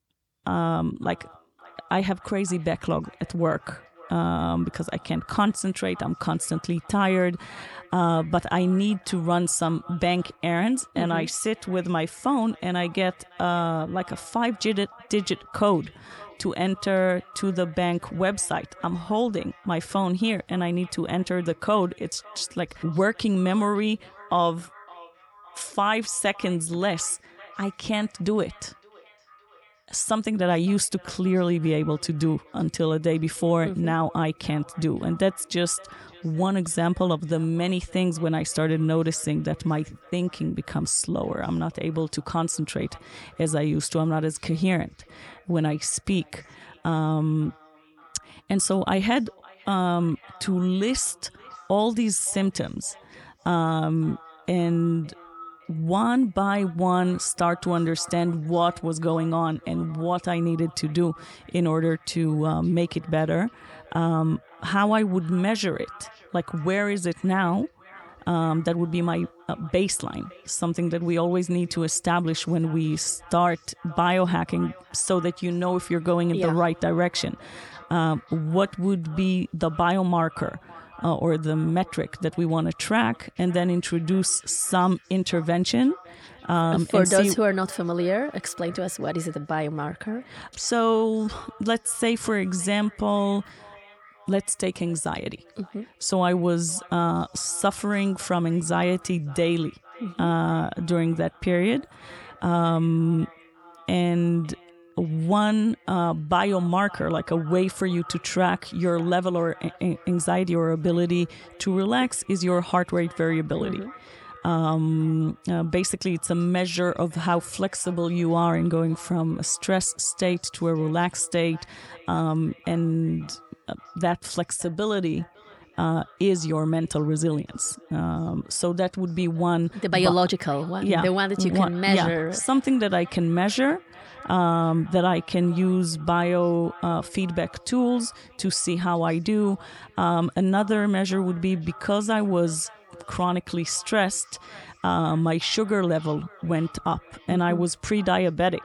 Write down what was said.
like i have crazy backlog at work um, because I can't concentrate, I'm constantly tired. Uh, but I need to run some bank errands, and mm-hmm. I sit with my phone and I get uh, like a five digit code to enter to the bank website. I'm holding my phone here and I need to enter the code. It's just like working memory of five seconds less. I can't do it. Something that I used to clearly be able to do until a day before, mm-hmm. now I can't do. And that's just one example of the many things when I started noticing that my thinking becomes slower. I'm not able to concentrate as I used to. I'm not as coherent when I speak. Um, and so I had um, to list all these symptoms um, and one by one, start to understand what was going on and what I needed to do in order to um, make it better. Um, how I would measure it, like where is it now? Um, that would be my baseline, something that we always need to establish when we start biohacking so that you know if you're going in yeah. the right direction. Um, what would be the biomarker? Uh, or the metric that we want to track, and then introduce some intervention. Um, uh, for those see- who are not familiar, explain to us what is it a biomarker. So let's say, for example, let's take anxiety. Mm-hmm. So I was uh, suffering from anxiety daily mm-hmm. uh, during that period, um, and. One uh, biomarker, like a way for you to track your level or a- anxiety or ability to relax is your heart rate variability. Mm-hmm. Um, uh, basically, it's a measure of how flexible you are in going from a stress state to a relaxed state um, and uh, that flexibility. Uh, is your mental resilience um, so that would be one the biological one yeah. the one that you one, can measure yeah. something that i can measure um, that i can use bio uh, feedback tools to see how i do um, another measure would be because i was chronically stressed uh, my sugar level went up and mm-hmm. i was